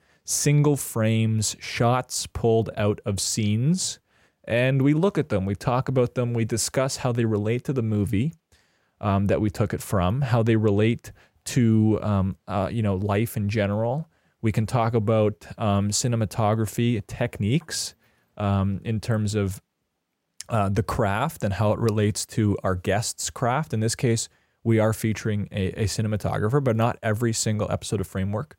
single frames shots pulled out of scenes and we look at them we talk about them we discuss how they relate to the movie um, that we took it from how they relate to um, uh, you know life in general we can talk about um, cinematography techniques um, in terms of uh, the craft and how it relates to our guests' craft. In this case, we are featuring a, a cinematographer, but not every single episode of Framework